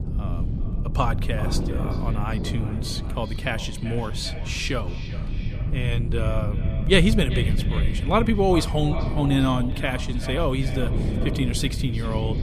a podcast, uh, on iTunes called The Cassius Morris Show. And, uh, yeah, he's been a big inspiration. A lot of people always hone, hone in on Cash and say, "Oh, he's the 15 or 16-year-old,